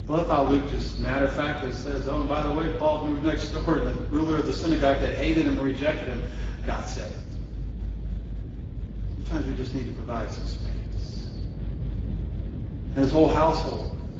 I love how Luke just matter of factly says, oh, and by the way, Paul knew next door, and the ruler of the synagogue that hated him and rejected him got saved. Sometimes we just need to provide some space. And his whole household.